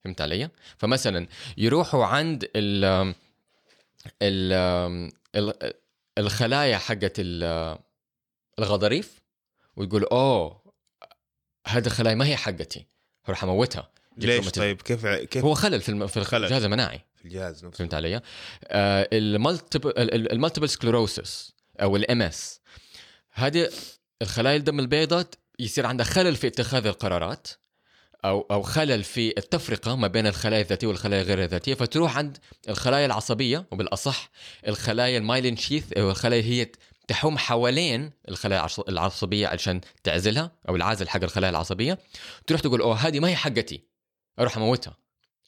فهمت عليا فمثلا يروحوا عند ال الخلايا حقت الغضاريف ويقول اوه هذه الخلايا ما هي حقتي راح اموتها ليش طيب كيف كيف هو خلل في في الجهاز المناعي في الجهاز فهمت علي؟ الملتيبل او الام اس هذه الخلايا الدم البيضاء يصير عندها خلل في اتخاذ القرارات او او خلل في التفرقه ما بين الخلايا الذاتيه والخلايا غير الذاتيه فتروح عند الخلايا العصبيه وبالاصح الخلايا المايلين او الخلايا هي تحوم حوالين الخلايا العصبيه علشان تعزلها او العازل حق الخلايا العصبيه تروح تقول اوه هذه ما هي حقتي اروح اموتها